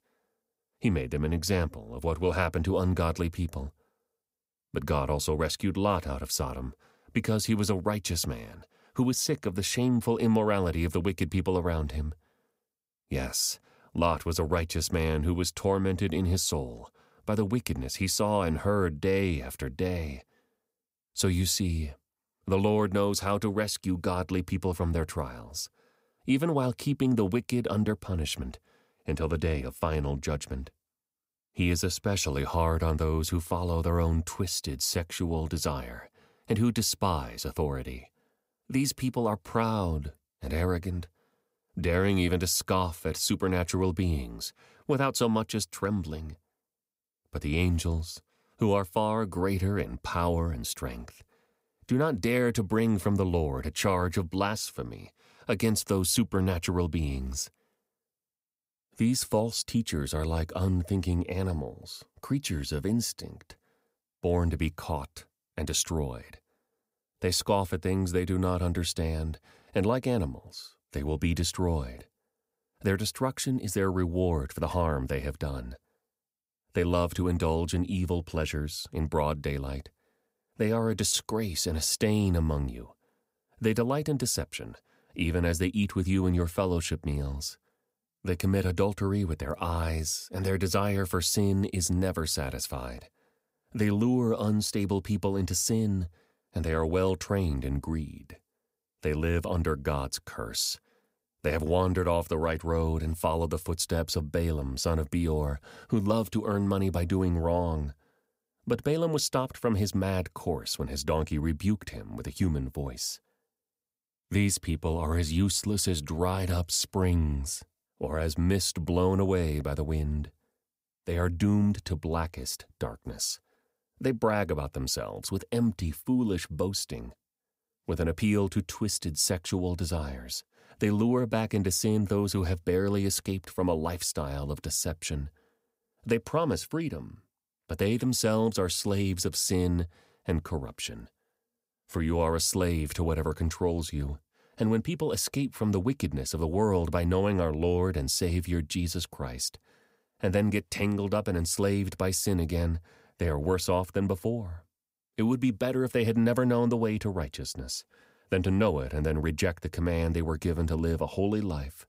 He made them an example of what will happen to ungodly people. But God also rescued Lot out of Sodom because he was a righteous man who was sick of the shameful immorality of the wicked people around him. Yes, Lot was a righteous man who was tormented in his soul. By the wickedness he saw and heard day after day. So you see, the Lord knows how to rescue godly people from their trials, even while keeping the wicked under punishment until the day of final judgment. He is especially hard on those who follow their own twisted sexual desire and who despise authority. These people are proud and arrogant, daring even to scoff at supernatural beings without so much as trembling. But the angels, who are far greater in power and strength, do not dare to bring from the Lord a charge of blasphemy against those supernatural beings. These false teachers are like unthinking animals, creatures of instinct, born to be caught and destroyed. They scoff at things they do not understand, and like animals, they will be destroyed. Their destruction is their reward for the harm they have done. They love to indulge in evil pleasures in broad daylight. They are a disgrace and a stain among you. They delight in deception, even as they eat with you in your fellowship meals. They commit adultery with their eyes, and their desire for sin is never satisfied. They lure unstable people into sin, and they are well trained in greed. They live under God's curse. They have wandered off the right road and followed the footsteps of Balaam, son of Beor, who loved to earn money by doing wrong. But Balaam was stopped from his mad course when his donkey rebuked him with a human voice. These people are as useless as dried up springs, or as mist blown away by the wind. They are doomed to blackest darkness. They brag about themselves with empty, foolish boasting. With an appeal to twisted sexual desires, they lure back into sin those who have barely escaped from a lifestyle of deception. They promise freedom, but they themselves are slaves of sin and corruption. For you are a slave to whatever controls you, and when people escape from the wickedness of the world by knowing our Lord and Savior Jesus Christ, and then get tangled up and enslaved by sin again, they are worse off than before it would be better if they had never known the way to righteousness than to know it and then reject the command they were given to live a holy life